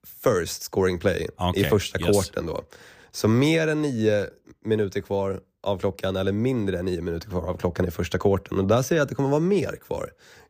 First scoring play okay. i första yes. korten då. Så mer än nio minuter kvar, av klockan, eller mindre än nio minuter kvar av klockan i första korten Och där ser jag att det kommer vara mer kvar.